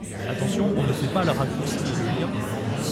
attention, on ne fait pas le raccourci et le lien.